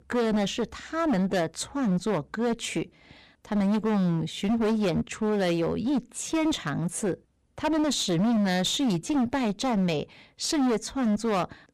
歌呢是他们的创作歌曲。他们一共巡回演出了有一千场次。他们的使命呢是以敬拜、赞美、圣乐创作